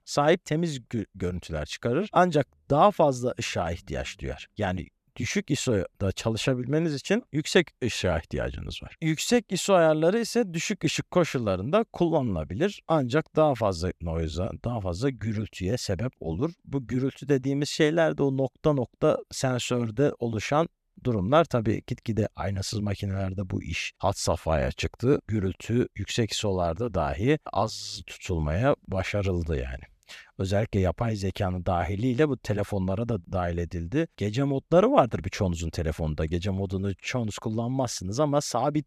sahip temiz görüntüler çıkarır ancak daha fazla ışığa ihtiyaç duyar. Yani düşük ISO'da çalışabilmeniz için yüksek ışığa ihtiyacınız var. Yüksek ISO ayarları ise düşük ışık koşullarında kullanılabilir. Ancak daha fazla noise'a, daha fazla gürültüye sebep olur. Bu gürültü dediğimiz şeyler de o nokta nokta sensörde oluşan durumlar. Tabi gitgide aynasız makinelerde bu iş hat safhaya çıktı. Gürültü yüksek ISO'larda dahi az tutulmaya başarıldı yani özellikle yapay zekanın dahiliyle bu telefonlara da dahil edildi. Gece modları vardır bir çoğunuzun telefonunda. Gece modunu çoğunuz kullanmazsınız ama sabit